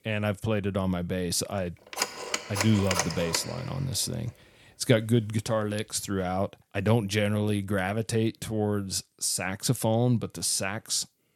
and I've played it on my bass. I, I do love the bassline on this thing. It's got good guitar licks throughout. I don't generally gravitate towards saxophone, but the sax